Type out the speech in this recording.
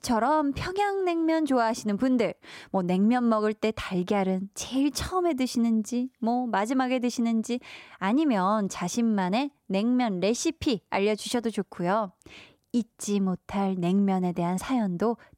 평양냉면 좋아하시는 분들, 뭐 냉면 먹을 때 달걀은 제일 처음에 드시는지, 뭐 마지막에 드시는지, 아니면 자신만의 냉면 레시피 알려주셔도 좋고요. 잊지 못할 냉면에 대한 사연도